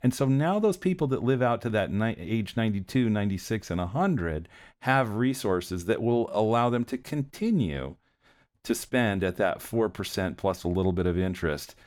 And so now those people that live out to that age 92, 96, and 100 have resources that will allow them to continue to spend at that 4% plus a little bit of interest